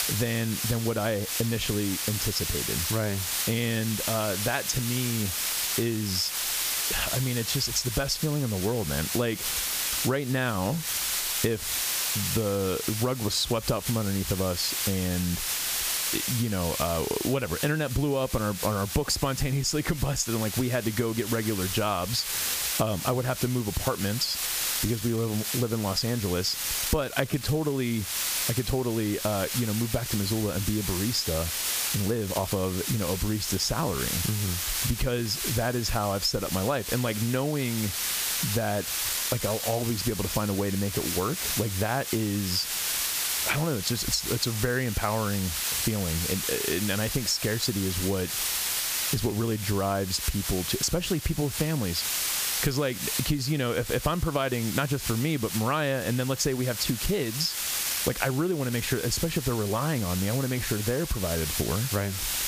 than than what i initially anticipated. Right. And uh, that to me is I mean it's just it's the best feeling in the world, man. Like right now, if the rug was swept out from underneath of us and you know, uh, whatever, internet blew up and our on our books spontaneously combusted and like we had to go get regular jobs. Um, I would have to move apartments because we live live in Los Angeles. But I could totally, I could totally, uh, you know, move back to Missoula and be a barista and live off of you know a barista's salary mm-hmm. because that is how I've set up my life. And like knowing that, like I'll always be able to find a way to make it work. Like that is, I don't know. It's just it's it's a very empowering feeling, and and, and I think scarcity is what is what really drives people to, especially people with families. Cause like, cause you know, if if I'm providing not just for me, but Mariah, and then let's say we have two kids, like I really want to make sure, especially if they're relying on me, I want to make sure they're provided for. Right.